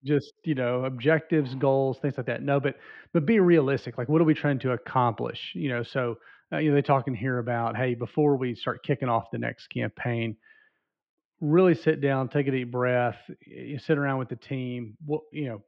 Just you know objectives, goals, things like that. No, but but be realistic. Like, what are we trying to accomplish? You know, so uh, you know they're talking here about hey, before we start kicking off the next campaign, really sit down, take a deep breath, sit around with the team. What you know,